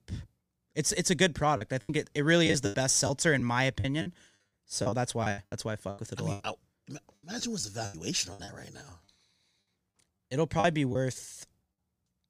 It's it's a good product. I think it it really is the best seltzer in my opinion. So that's why that's why I fuck with it I a mean, lot. I, imagine what's the valuation on that right now? It'll probably be worth two hundred